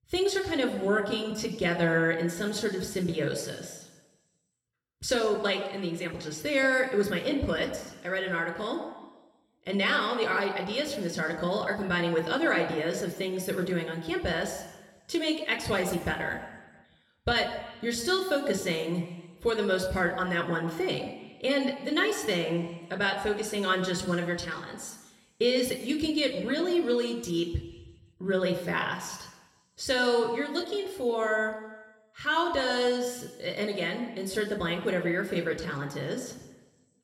things are kind of working together in some sort of symbiosis. So, like in the example just there, it was my input. I read an article, and now the ideas from this article are combining with other ideas of things that we're doing on campus to make XYZ better. But you're still focusing, for the most part, on that one thing. And the nice thing about focusing on just one of your talents is you can get really, really deep really fast. So you're looking for how does, and again, insert the blank, whatever your favorite talent is,